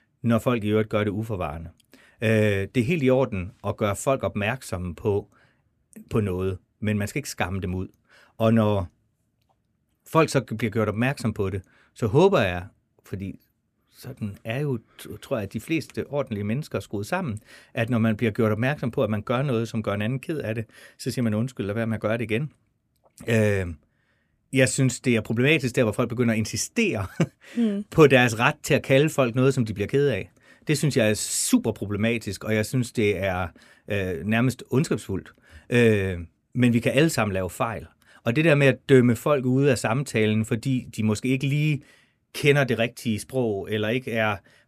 når folk i øvrigt gør det uforvarende. Øh, det er helt i orden at gøre folk opmærksomme på, på noget, men man skal ikke skamme dem ud. Og når Folk så bliver gjort opmærksom på det, så håber jeg, fordi sådan er jo, tror jeg, at de fleste ordentlige mennesker er skruet sammen, at når man bliver gjort opmærksom på, at man gør noget, som gør en anden ked af det, så siger man undskyld og være med at gøre det igen. Jeg synes, det er problematisk der, hvor folk begynder at insistere på deres ret til at kalde folk noget, som de bliver ked af. Det synes jeg er super problematisk, og jeg synes, det er nærmest ondskabsfuldt, men vi kan alle sammen lave fejl. Og det der med at dømme folk ude af samtalen, fordi de måske ikke lige kender det rigtige sprog, eller ikke er